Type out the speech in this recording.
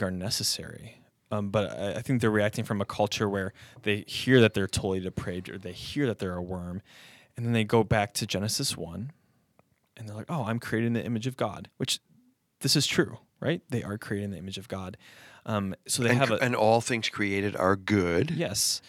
are necessary. Um, but I, I think they're reacting from a culture where they hear that they're totally depraved or they hear that they're a worm, and then they go back to genesis 1, and they're like, oh, i'm created in the image of god, which this is true, right? they are created in the image of god. Um, so they and, have a, and all things created are good, yes,